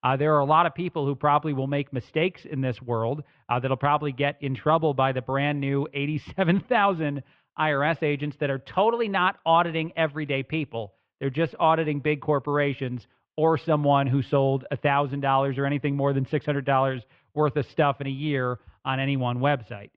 uh, there are a lot of people who probably will make mistakes in this world uh, that'll probably get in trouble by the brand new 87,000. IRS agents that are totally not auditing everyday people. They're just auditing big corporations or someone who sold $1,000 or anything more than $600 worth of stuff in a year on any one website.